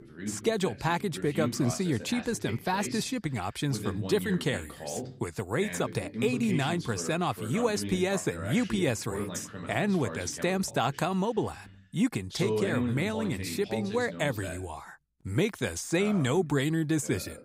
Schedule package pickups and see your cheapest and fastest shipping options from different carriers. With rates up to 89% off USPS and UPS rates. And with the Stamps.com mobile app, you can take care of mailing and shipping wherever you are. Make the same no brainer decision